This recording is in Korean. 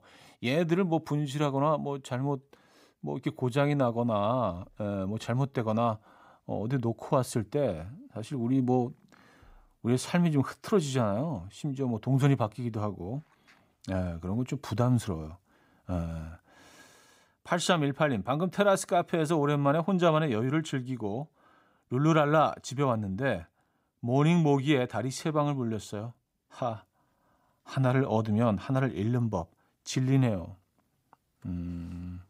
얘들을 뭐 분실하거나 뭐 잘못 뭐 이렇게 고장이 나거나 에뭐 잘못 되거나. 어, 어디 놓고 왔을 때, 사실 우리 뭐, 우리의 삶이 좀 흐트러지잖아요. 심지어 뭐, 동선이 바뀌기도 하고, 예, 그런 건좀 부담스러워요. 8318님, 방금 테라스 카페에서 오랜만에 혼자만의 여유를 즐기고, 룰루랄라 집에 왔는데, 모닝 모기에 다리 세 방을 물렸어요. 하, 하나를 얻으면 하나를 잃는 법, 진리네요. 음,